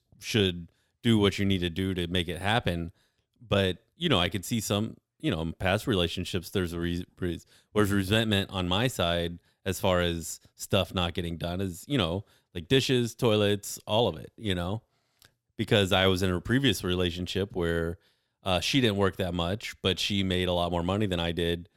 should do what you need to do to make it happen. But, you know, I could see some, you know, in past relationships, there's a reason, there's resentment on my side as far as stuff not getting done, is, you know, like dishes, toilets, all of it, you know, because I was in a previous relationship where uh, she didn't work that much, but she made a lot more money than I did.